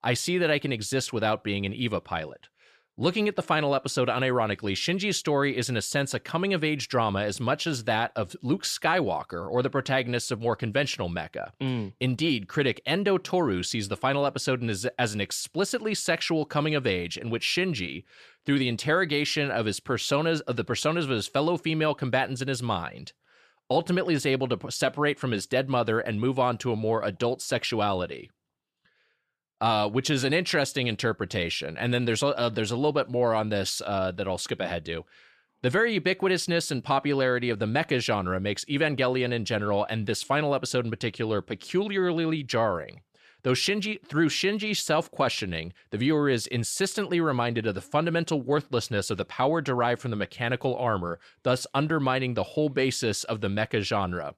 I see that I can exist without being an EVA pilot looking at the final episode unironically shinji's story is in a sense a coming-of-age drama as much as that of luke skywalker or the protagonists of more conventional mecha mm. indeed critic endo toru sees the final episode as an explicitly sexual coming-of-age in which shinji through the interrogation of his personas of the personas of his fellow female combatants in his mind ultimately is able to separate from his dead mother and move on to a more adult sexuality uh, which is an interesting interpretation, and then there's a, uh, there's a little bit more on this uh, that I'll skip ahead to. The very ubiquitousness and popularity of the mecha genre makes Evangelion in general and this final episode in particular peculiarly jarring. Though Shinji through Shinji's self questioning, the viewer is insistently reminded of the fundamental worthlessness of the power derived from the mechanical armor, thus undermining the whole basis of the mecha genre.